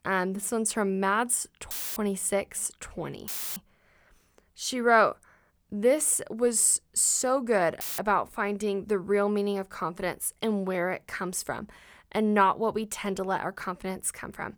And this one's from Mads2620. She wrote, this was so good about finding the real meaning of confidence and where it comes from, and not what we tend to let our confidence come from.